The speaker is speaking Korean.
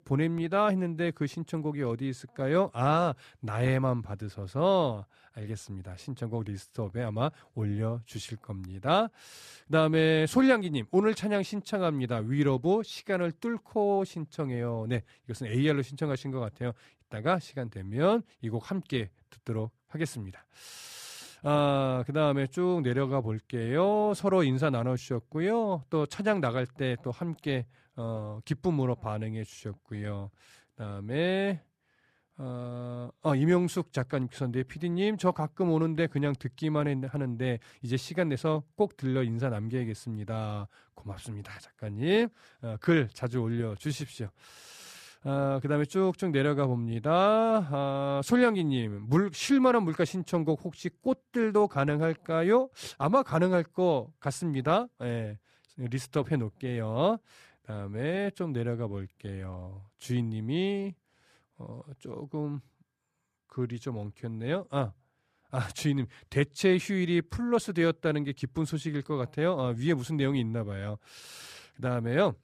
보냅니다. 했는데 그 신청곡이 어디 있을까요? 아, 나에만 받으셔서. 알겠습니다. 신청곡 리스트업에 아마 올려주실 겁니다. 그 다음에 솔량기님, 오늘 찬양 신청합니다. 위로부 시간을 뚫고 신청해요. 네, 이것은 AR로 신청하신 것 같아요. 이따가 시간 되면 이곡 함께 듣도록 하겠습니다. 아, 그 다음에 쭉 내려가 볼게요. 서로 인사 나눠주셨고요. 또차양 나갈 때또 함께, 어, 기쁨으로 반응해 주셨고요. 그 다음에, 어, 아, 이명숙 작가님께서피디님저 가끔 오는데 그냥 듣기만 하는데, 이제 시간 내서 꼭들러 인사 남겨야겠습니다. 고맙습니다. 작가님, 어, 글 자주 올려 주십시오. 아, 그 다음에 쭉쭉 내려가 봅니다. 아, 솔량기님, 물, 실만한 물가 신청곡 혹시 꽃들도 가능할까요? 아마 가능할 것 같습니다. 예. 네, 리스트업 해놓을게요. 그 다음에 좀 내려가 볼게요. 주인님이, 어, 조금, 글이 좀 엉켰네요. 아, 아, 주인님, 대체 휴일이 플러스 되었다는 게 기쁜 소식일 것 같아요. 아, 위에 무슨 내용이 있나 봐요. 그 다음에요.